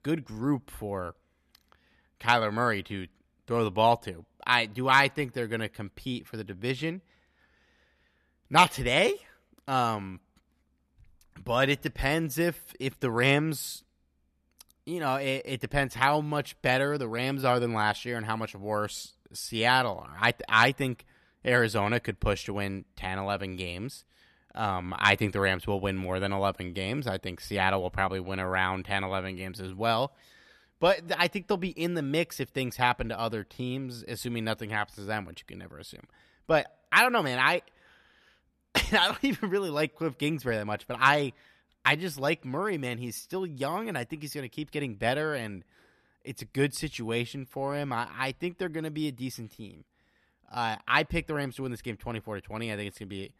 good group for Kyler Murray to throw the ball to. I do I think they're going to compete for the division. Not today, um, but it depends if if the Rams. You know it, it depends how much better the Rams are than last year and how much worse Seattle are. I I think arizona could push to win 10-11 games um, i think the rams will win more than 11 games i think seattle will probably win around 10-11 games as well but i think they'll be in the mix if things happen to other teams assuming nothing happens to them which you can never assume but i don't know man i I don't even really like cliff kingsbury that much but i, I just like murray man he's still young and i think he's going to keep getting better and it's a good situation for him i, I think they're going to be a decent team uh, I picked the Rams to win this game twenty four to twenty. I think it's gonna be